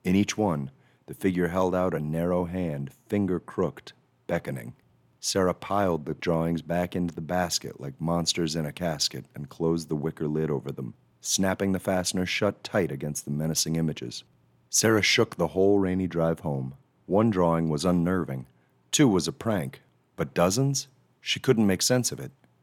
In each one, the figure held out a narrow hand, finger-crooked, beckoning. Sarah piled the drawings back into the basket like monsters in a casket and closed the wicker lid over them, snapping the fastener shut tight against the menacing images. Sarah shook the whole rainy drive home. One drawing was unnerving. Two was a prank. But dozens? She couldn't make sense of it.